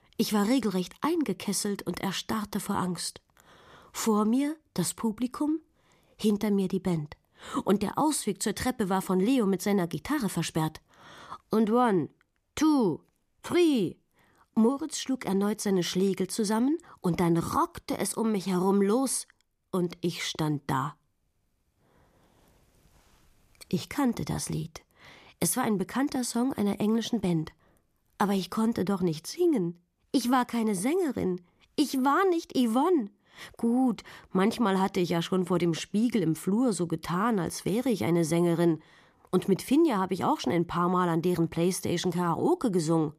Ich war regelrecht eingekesselt und erstarrte vor Angst. Vor mir das Publikum, hinter mir die Band. Und der Ausweg zur Treppe war von Leo mit seiner Gitarre versperrt. Und one, two, three. Moritz schlug erneut seine Schlägel zusammen, und dann rockte es um mich herum los, und ich stand da. Ich kannte das Lied. Es war ein bekannter Song einer englischen Band. Aber ich konnte doch nicht singen. Ich war keine Sängerin. Ich war nicht Yvonne. Gut, manchmal hatte ich ja schon vor dem Spiegel im Flur so getan, als wäre ich eine Sängerin. Und mit Finja habe ich auch schon ein paar Mal an deren Playstation Karaoke gesungen.